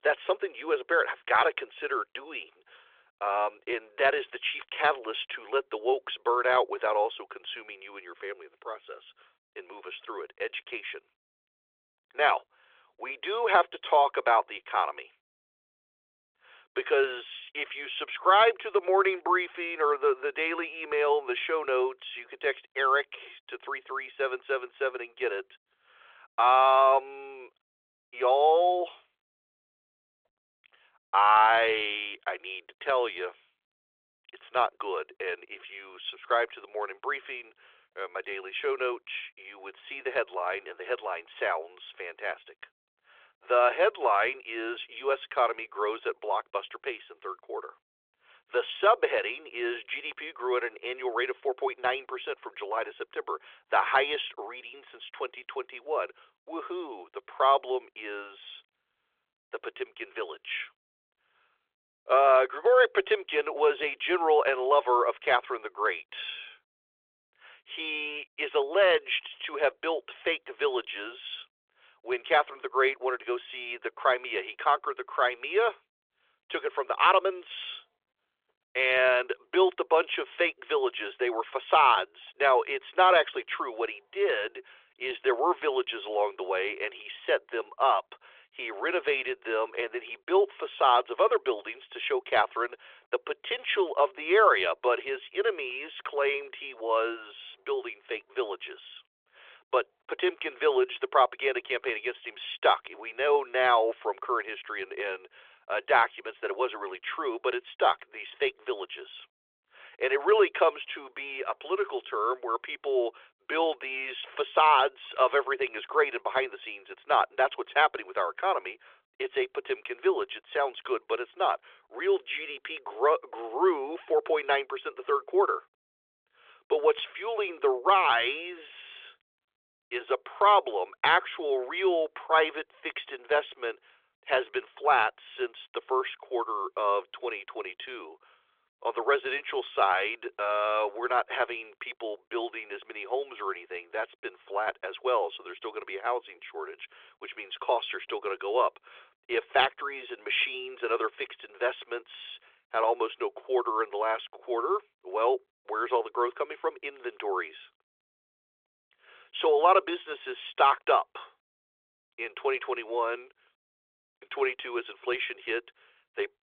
that's something you, as a parent, have got to consider doing. Um, and that is the chief catalyst to let the wokes burn out without also consuming you and your family in the process and move us through it. Education. Now, we do have to talk about the economy because if you subscribe to the morning briefing or the, the daily email and the show notes you can text eric to 33777 and get it um, y'all I, I need to tell you it's not good and if you subscribe to the morning briefing my daily show notes you would see the headline and the headline sounds fantastic the headline is U.S. economy grows at blockbuster pace in third quarter. The subheading is GDP grew at an annual rate of 4.9% from July to September, the highest reading since 2021. Woohoo! The problem is the Potemkin village. Uh, Grigory Potemkin was a general and lover of Catherine the Great. He is alleged to have built fake villages. When Catherine the Great wanted to go see the Crimea, he conquered the Crimea, took it from the Ottomans, and built a bunch of fake villages. They were facades. Now, it's not actually true. What he did is there were villages along the way, and he set them up, he renovated them, and then he built facades of other buildings to show Catherine the potential of the area. But his enemies claimed he was building fake villages. Potemkin Village, the propaganda campaign against him stuck. We know now from current history and, and uh, documents that it wasn't really true, but it stuck. These fake villages. And it really comes to be a political term where people build these facades of everything is great and behind the scenes it's not. And that's what's happening with our economy. It's a Potemkin Village. It sounds good, but it's not. Real GDP gr- grew 4.9% in the third quarter. But what's fueling the rise? Is a problem. Actual real private fixed investment has been flat since the first quarter of 2022. On the residential side, uh, we're not having people building as many homes or anything. That's been flat as well. So there's still going to be a housing shortage, which means costs are still going to go up. If factories and machines and other fixed investments had almost no quarter in the last quarter, well, where's all the growth coming from? Inventories. So a lot of businesses stocked up in 2021 and 22 as inflation hit, they